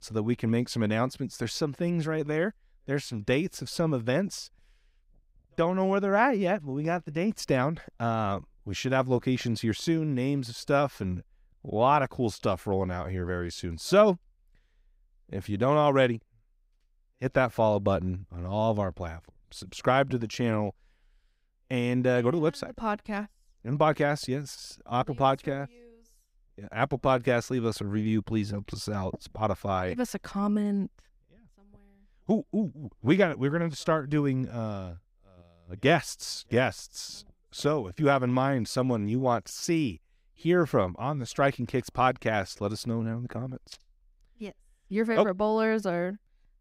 So that we can make some announcements, there's some things right there. There's some dates of some events. Don't know where they're at yet, but we got the dates down. Uh, we should have locations here soon, names of stuff, and a lot of cool stuff rolling out here very soon. So, if you don't already, hit that follow button on all of our platforms. Subscribe to the channel, and uh, go to the and website the podcast and podcasts, yes. Aqua podcast. Yes, Apple Podcast. Apple Podcast, leave us a review, please. Help us out. Spotify, Leave us a comment. Yeah, somewhere. Ooh, ooh, ooh. we got it. We're going to start doing uh, uh guests, yeah. guests. Yeah. So if you have in mind someone you want to see, hear from on the Striking Kicks podcast, let us know now in the comments. Yes, yeah. your favorite oh. bowlers or